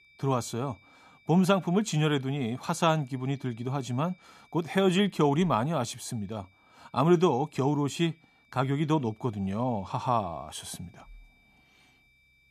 들어왔어요. 봄 상품을 진열해두니 화사한 기분이 들기도 하지만 곧 헤어질 겨울이 많이 아쉽습니다. 아무래도 겨울옷이 가격이 더 높거든요. 하하하셨습니다.